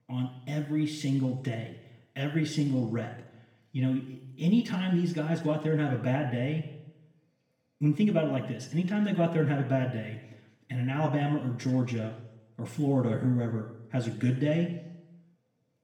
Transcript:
on every single day, every single rep. You know, anytime these guys go out there and have a bad day, when you think about it like this anytime they go out there and have a bad day, and an Alabama or Georgia or Florida or whoever has a good day,